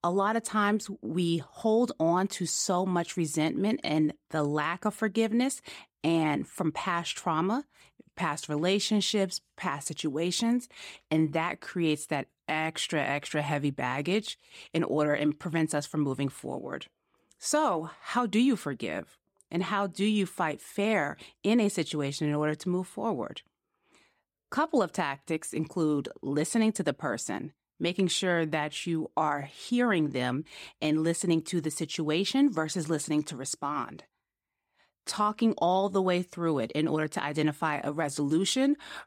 A lot of times we hold on to so much resentment and the lack of forgiveness. And from past trauma, past relationships, past situations, and that creates that extra, extra heavy baggage in order and prevents us from moving forward. So how do you forgive? And how do you fight fair in a situation in order to move forward? Couple of tactics include listening to the person, making sure that you are hearing them and listening to the situation versus listening to respond. Talking all the way through it in order to identify a resolution